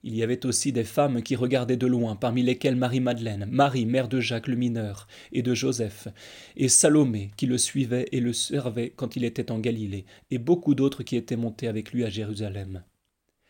Il y avait aussi des femmes qui regardaient de loin, parmi lesquelles Marie-Madeleine, Marie, mère de Jacques le mineur, et de Joseph, et Salomé, qui le suivait et le servait quand il était en Galilée, et beaucoup d'autres qui étaient montés avec lui à Jérusalem.